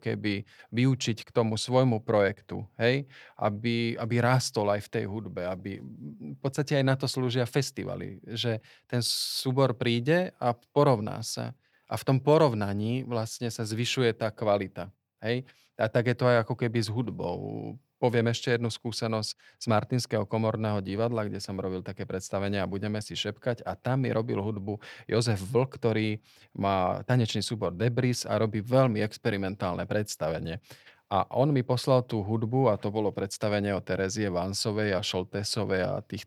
keby vyučiť k tomu svojmu projektu, hej, aby, aby rástol aj v tej hudbe, aby v podstate aj na to slúžia festivaly, že ten súbor príde a porovná sa a v tom porovnaní vlastne sa zvyšuje tá kvalita. Hej? A tak je to aj ako keby s hudbou. Poviem ešte jednu skúsenosť z Martinského komorného divadla, kde som robil také predstavenia a budeme si šepkať. A tam mi robil hudbu Jozef Vl, ktorý má tanečný súbor Debris a robí veľmi experimentálne predstavenie. A on mi poslal tú hudbu a to bolo predstavenie o Terezie Vansovej a Šoltesovej a